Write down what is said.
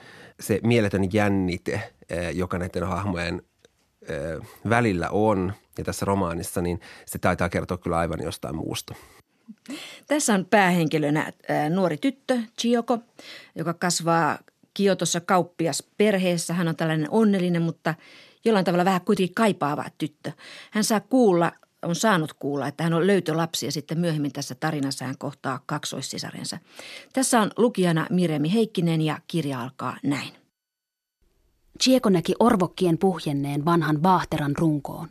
se mieletön jännite, joka näiden hahmojen välillä on ja tässä romaanissa, niin se taitaa kertoa kyllä aivan jostain muusta. Tässä on päähenkilönä nuori tyttö, Chioko, joka kasvaa Kiotossa kauppias perheessä. Hän on tällainen onnellinen, mutta jollain tavalla vähän kuitenkin kaipaava tyttö. Hän saa kuulla, on saanut kuulla, että hän on löytö lapsia sitten myöhemmin tässä tarinassa hän kohtaa kaksoissisarensa. Tässä on lukijana Miremi Heikkinen ja kirja alkaa näin. Chieko näki orvokkien puhjenneen vanhan vaahteran